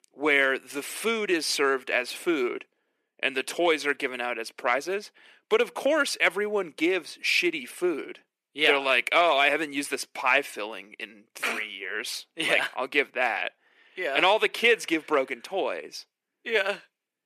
where the food is served as food and the toys are given out as prizes, but of course everyone gives shitty food. Yeah. They're like, "Oh, I haven't used this pie filling in three years. yeah. like, I'll give that." Yeah, and all the kids give broken toys. Yeah,